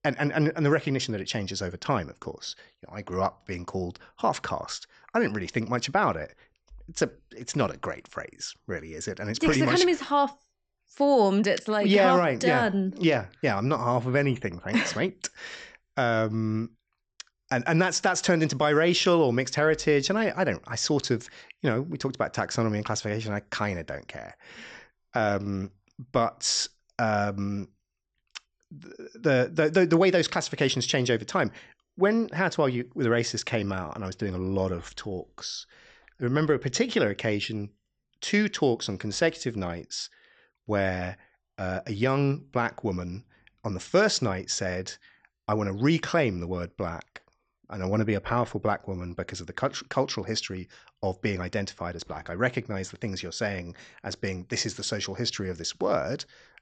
and and, and the recognition that it changes over time of course you know, i grew up being called half caste i didn't really think much about it it's a, It's not a great phrase, really, is it? And it's yeah, pretty it much. The kind economy of is half formed. It's like yeah, half right, done. yeah, yeah, yeah. I'm not half of anything, thanks, mate. um, and and that's that's turned into biracial or mixed heritage. And I I don't I sort of you know we talked about taxonomy and classification. I kind of don't care. Um, but um, the, the, the the the way those classifications change over time. When How to Argue with a Racist came out, and I was doing a lot of talks. I remember a particular occasion, two talks on consecutive nights, where uh, a young black woman on the first night said, "I want to reclaim the word black, and I want to be a powerful black woman because of the cult- cultural history of being identified as black." I recognise the things you're saying as being this is the social history of this word,